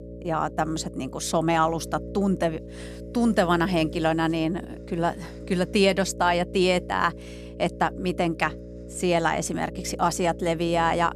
ja tämmöiset niin somealustat tuntev- tuntevana henkilönä, niin kyllä, kyllä tiedostaa ja tietää, että mitenkä siellä esimerkiksi asiat leviää ja,